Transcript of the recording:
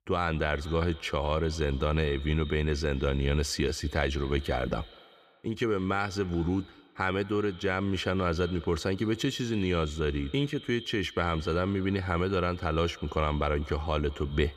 تو اندرزگاه چهار زندان اوین و بین زندانیان سیاسی تجربه کردم. اینکه به محض ورود همه دور جمع میشن و ازت میپرسن که به چه چیزی نیاز دارید این که توی چشم به هم زدن میبینی همه دارن تلاش میکنن برای اینکه حال تو